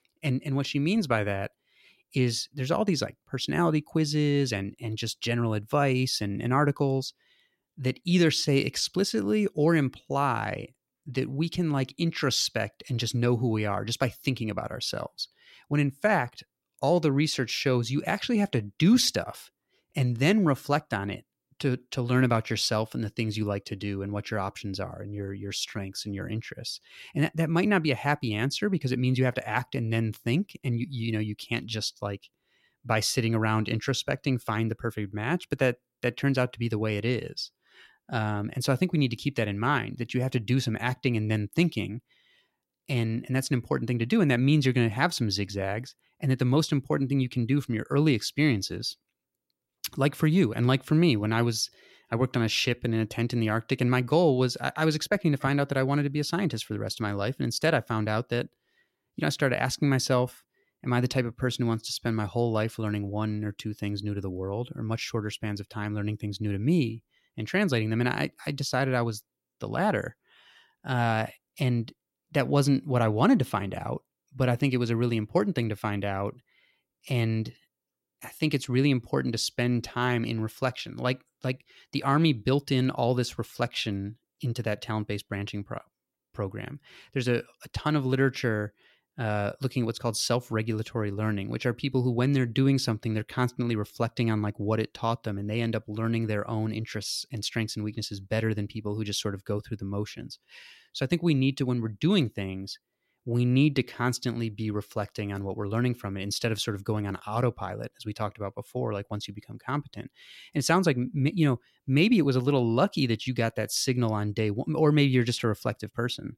and, and what she means by that is there's all these like personality quizzes and, and just general advice and, and articles that either say explicitly or imply that we can like introspect and just know who we are just by thinking about ourselves when in fact all the research shows you actually have to do stuff and then reflect on it to, to learn about yourself and the things you like to do and what your options are and your your strengths and your interests and that, that might not be a happy answer because it means you have to act and then think and you you know you can't just like by sitting around introspecting find the perfect match but that that turns out to be the way it is. Um, and so I think we need to keep that in mind that you have to do some acting and then thinking and and that's an important thing to do and that means you're going to have some zigzags and that the most important thing you can do from your early experiences, like for you and like for me, when I was, I worked on a ship and in a tent in the Arctic, and my goal was I, I was expecting to find out that I wanted to be a scientist for the rest of my life. And instead, I found out that, you know, I started asking myself, am I the type of person who wants to spend my whole life learning one or two things new to the world, or much shorter spans of time learning things new to me and translating them? And I, I decided I was the latter. Uh, and that wasn't what I wanted to find out, but I think it was a really important thing to find out. And I think it's really important to spend time in reflection. Like like the army built in all this reflection into that talent-based branching pro- program. There's a, a ton of literature uh, looking at what's called self-regulatory learning, which are people who, when they're doing something, they're constantly reflecting on like what it taught them, and they end up learning their own interests and strengths and weaknesses better than people who just sort of go through the motions. So I think we need to, when we're doing things, we need to constantly be reflecting on what we're learning from it, instead of sort of going on autopilot, as we talked about before. Like once you become competent, And it sounds like you know maybe it was a little lucky that you got that signal on day one, or maybe you're just a reflective person